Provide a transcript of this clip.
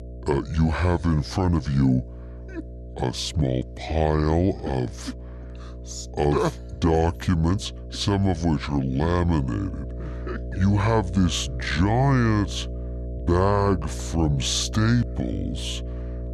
you have in front of you. A small pile of Stuff. of documents, some of which are laminated. You have this giant bag from Staples